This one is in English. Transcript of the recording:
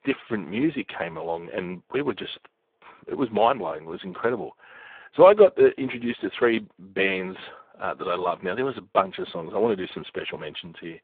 different music came along and we were just, it was mind-blowing, it was incredible. so i got introduced to three bands uh, that i love now. there was a bunch of songs. i want to do some special mentions here.